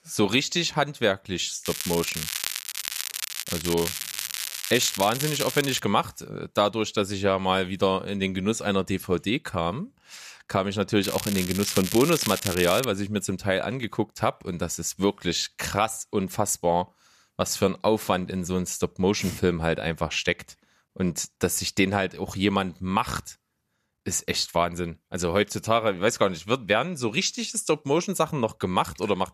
So richtig handwerklich Stop-Motion. Also echt wahnsinnig aufwendig gemacht. Dadurch, dass ich ja mal wieder in den Genuss einer DVD kam, kam ich natürlich auch in den Genuss von Bonusmaterial, was ich mir zum Teil angeguckt habe. Und das ist wirklich krass unfassbar, was für ein Aufwand in so einen Stop-Motion-Film halt einfach steckt. Und dass sich den halt auch jemand macht, ist echt Wahnsinn. Also heutzutage, ich weiß gar nicht, werden so richtig Stop-Motion-Sachen noch gemacht oder